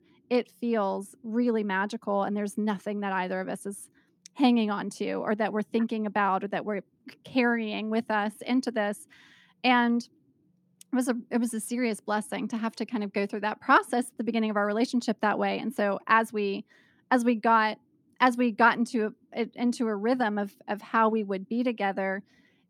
it feels really magical, and there's nothing that either of us is." Hanging on to, or that we're thinking about, or that we're carrying with us into this, and it was a it was a serious blessing to have to kind of go through that process at the beginning of our relationship that way. And so as we as we got as we got into a, into a rhythm of of how we would be together,